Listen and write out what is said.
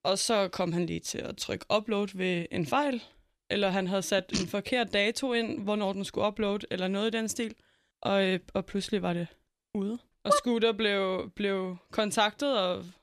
Og så kom han lige til at trykke upload ved en fejl, eller han havde sat en forkert dato ind, hvornår den skulle upload, eller noget i den stil. Og, og pludselig var det ude. Og Scooter blev, blev kontaktet, og